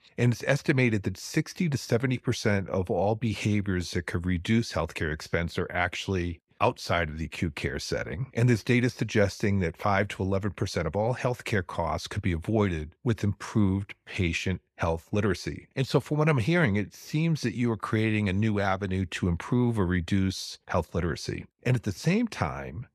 And it's estimated that sixty to seventy percent of all behaviors that could reduce healthcare expense are actually outside of the acute care setting. And this data is suggesting that five to eleven percent of all healthcare costs could be avoided with improved patient. Health literacy. And so, from what I'm hearing, it seems that you are creating a new avenue to improve or reduce health literacy. And at the same time,